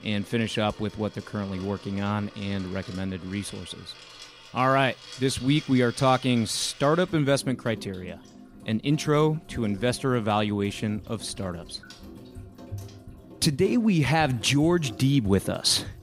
and finish up with what they're currently working on and recommended resources. All right, this week we are talking Startup Investment Criteria an intro to investor evaluation of startups. Today, we have George Deeb with us.